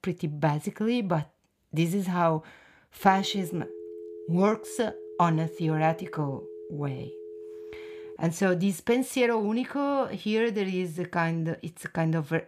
pretty basically, but this is how fascism works on a theoretical way. And so this Pensiero Unico here, there is a kind. Of, it's a kind of